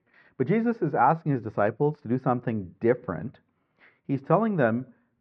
But Jesus is asking his disciples to do something different. He's telling them